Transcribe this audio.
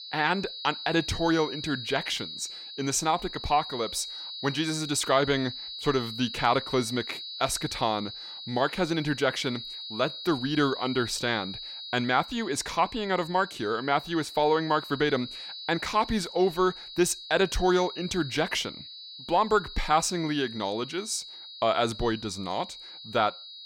and on an editorial interjections. In the Synoptic Apocalypse, when Jesus is describing sort of the cataclysmic eschaton, Mark has an interjection, let the reader understand. And Matthew is copying out of Mark here, and Matthew is following Mark verbatim, and copies over this editorial interjection. Blomberg passingly acknowledges, uh, as Boyd does not, that.